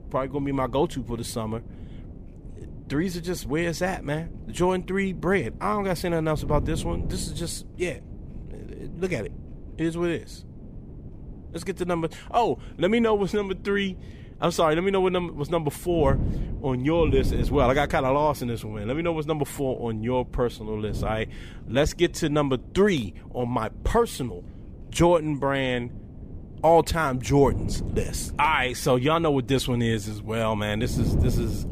probably going to be my go-to for the summer threes are just where it's at man the jordan 3 bread i don't got to say nothing else about this one this is just yeah look at it it is what it is Let's get to number Oh, let me know what's number three. I'm sorry, let me know what number was number four on your list as well. I got kinda lost in this one, man. Let me know what's number four on your personal list. All right. Let's get to number three on my personal Jordan brand, all time Jordan's list. All right, so y'all know what this one is as well, man. This is this is